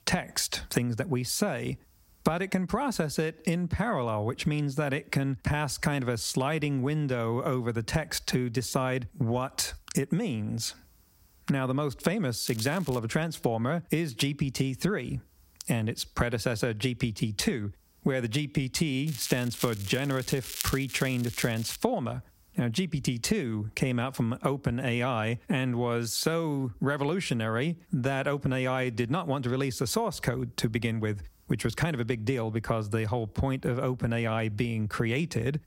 text, things that we say, but it can process it in parallel, which means that it can pass kind of a sliding window over the text to decide what it means. Now, the most famous example of a transformer is GPT 3 and its predecessor GPT 2, where the GPT stands for Generative Pre-trained Transformer. Now, GPT 2 came out from OpenAI and was so revolutionary that OpenAI did not want to release the source code to begin with, which was kind of a big deal because the whole point of OpenAI being created.